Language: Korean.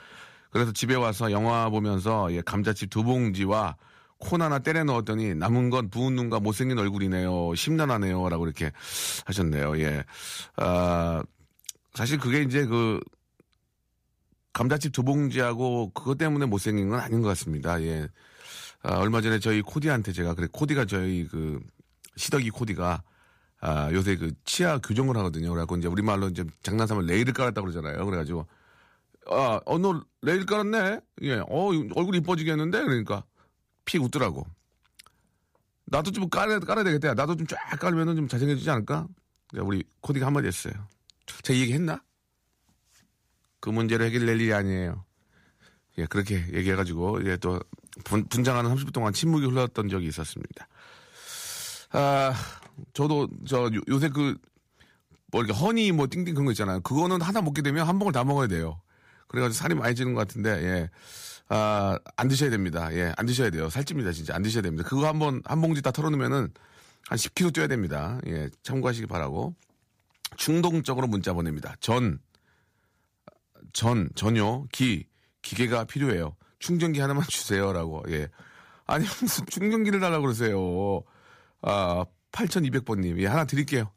그래서 집에 와서 영화 보면서 예, 감자칩 두 봉지와 코나나 때려 넣었더니 남은 건 부은 눈과 못생긴 얼굴이네요. 심란하네요.라고 이렇게 하셨네요. 예, 아, 사실 그게 이제 그. 감자칩 두 봉지하고 그것 때문에 못생긴 건 아닌 것 같습니다. 예. 아, 얼마 전에 저희 코디한테 제가, 그래, 코디가 저희 그, 시더기 코디가, 아, 요새 그, 치아 교정을 하거든요. 그래갖고 이제 우리말로 이제 장난삼아 레일을 깔았다고 그러잖아요. 그래가지고, 아, 어, 너 레일 깔았네? 예. 어, 얼굴이 이뻐지겠는데? 그러니까, 피 웃더라고. 나도 좀 깔아, 깔아야 되겠다. 나도 좀쫙깔면면좀자생해지지 않을까? 우리 코디가 한마디 했어요. 제가 얘기했나? 그 문제를 해결될 일이 아니에요. 예, 그렇게 얘기해가지고, 예, 또, 분, 장하는 30분 동안 침묵이 흘렀던 적이 있었습니다. 아, 저도, 저, 요, 새 그, 뭐, 이렇게 허니, 뭐, 띵띵, 그런 거 있잖아요. 그거는 하나 먹게 되면 한 봉을 다 먹어야 돼요. 그래가지고 살이 많이 찌는 것 같은데, 예, 아, 안 드셔야 됩니다. 예, 안 드셔야 돼요. 살찝니다, 진짜. 안 드셔야 됩니다. 그거 한 번, 한 봉지 다 털어놓으면은, 한 10kg 뛰어야 됩니다. 예, 참고하시기 바라고. 충동적으로 문자 보냅니다. 전. 전, 전요, 기, 기계가 필요해요. 충전기 하나만 주세요라고, 예. 아니, 무슨 충전기를 달라고 그러세요. 아, 8200번님. 예, 하나 드릴게요.